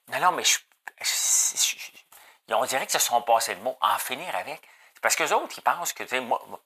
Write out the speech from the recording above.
Non, non, mais je, je, je, je, je, on dirait que ce sont pas assez de mots. En finir avec. C'est parce que les autres, ils pensent que, tu sais, moi, moi,